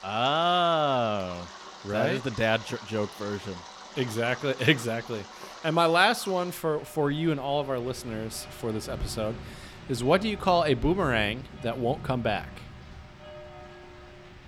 oh right. That is the dad jo- joke version. Exactly, exactly. And my last one for for you and all of our listeners for this episode is: What do you call a boomerang that won't come back?